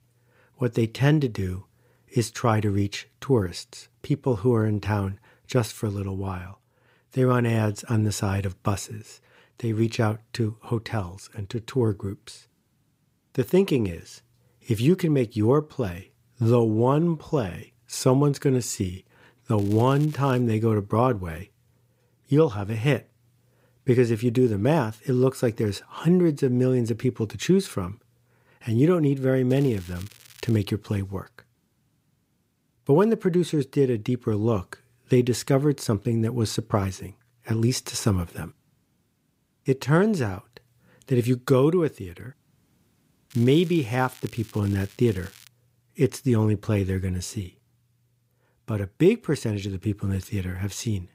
what they tend to do is try to reach tourists, people who are in town. Just for a little while. They run ads on the side of buses. They reach out to hotels and to tour groups. The thinking is if you can make your play the one play someone's going to see the one time they go to Broadway, you'll have a hit. Because if you do the math, it looks like there's hundreds of millions of people to choose from, and you don't need very many of them to make your play work. But when the producers did a deeper look, they discovered something that was surprising, at least to some of them. It turns out that if you go to a theater, maybe half the people in that theater, it's the only play they're going to see. But a big percentage of the people in the theater have seen